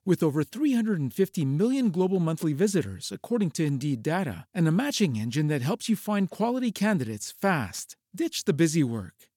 with over 350 million global monthly visitors, according to Indeed data, and a matching engine that helps you find quality candidates fast. Ditch the busy work.